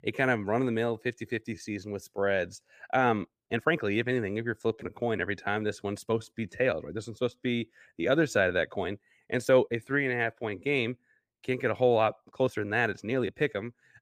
a kind of run in the mill 50-50 season with spreads. Um, and frankly, if anything, if you're flipping a coin every time, this one's supposed to be tailed, right? This one's supposed to be the other side of that coin. And so a three and a half-point game can't get a whole lot closer than that. It's nearly a pick Um,